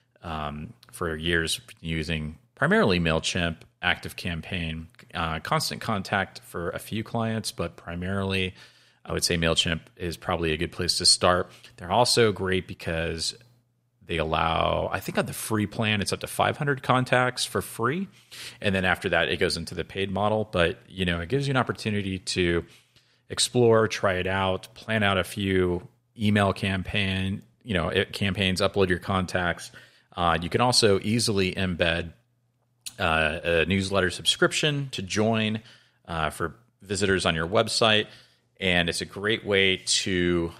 Um, for years using primarily Mailchimp active campaign, uh, constant contact for a few clients, but primarily, I would say Mailchimp is probably a good place to start. They're also great because they allow, I think on the free plan, it's up to 500 contacts for free. And then after that it goes into the paid model. But you know it gives you an opportunity to explore, try it out, plan out a few email campaign, you know it, campaigns, upload your contacts. Uh, you can also easily embed uh, a newsletter subscription to join uh, for visitors on your website. And it's a great way to